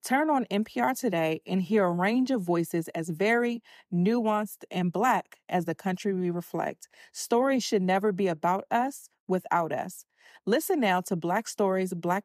Turn on NPR today and hear a range of voices as very nuanced and black as the country we reflect. Stories should never be about us without us. Listen now to Black Stories,